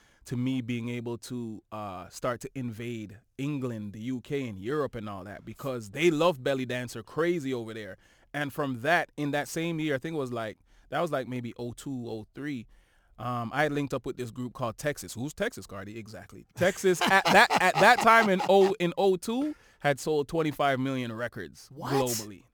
to me being able to uh, start to invade England, the UK and Europe and all that because they love belly dancer crazy over there. And from that, in that same year, I think it was like that was like maybe oh two, oh three, um, I linked up with this group called Texas. Who's Texas Cardi? Exactly. Texas at, that, at that time in O in O two had sold twenty five million records globally. What?